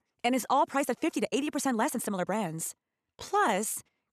And is all priced at 50 to 80% less than similar brands. Plus,